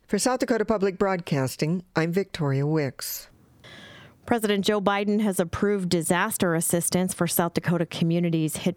For South Dakota Public Broadcasting, I'm Victoria Wicks. President Joe Biden has approved disaster assistance for South Dakota communities hit